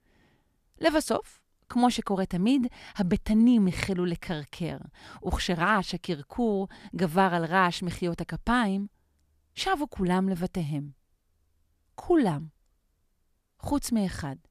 לבסוף, כמו שקורה תמיד, הבטנים החלו לקרקר, וכשרעש הקרקור גבר על רעש מחיאות הכפיים, שבו כולם לבתיהם. כולם. חוץ מאחד.